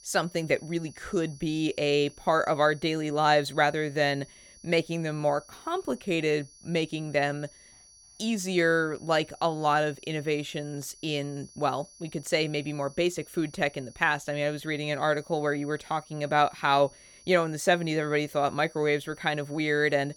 Something that really could be a part of our daily lives rather than making them more complicated, making them easier, like a lot of innovations in, well, we could say maybe more basic food tech in the past. I mean, I was reading an article where you were talking about how, you know, in the 70s, everybody thought microwaves were kind of weird. And